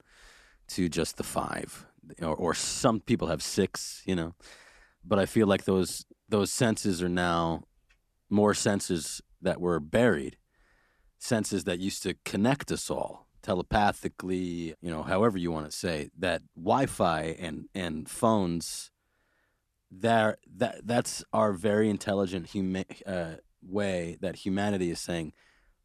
to just the five, or, or some people have six, you know. But I feel like those those senses are now more senses that were buried, senses that used to connect us all telepathically, you know. However you want to say that Wi-Fi and and phones, that, that that's our very intelligent human. Uh, way that humanity is saying